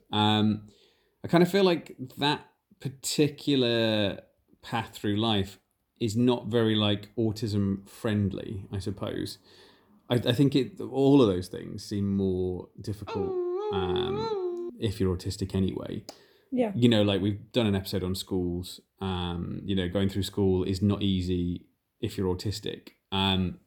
um, I kind of feel like that particular path through life is not very like autism friendly. I suppose I, I think it all of those things seem more difficult um if you're autistic anyway yeah you know like we've done an episode on schools um you know going through school is not easy if you're autistic um